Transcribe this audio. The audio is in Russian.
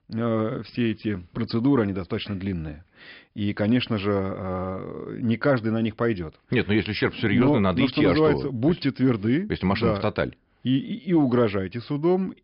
э, все эти процедуры они достаточно длинные. И, конечно же, э, не каждый на них пойдет. Нет, но ну, если ущерб серьезный, надо идти ожидать. А Будьте То есть, тверды. Если машина да. в тоталь. И, и, и угрожайте судом,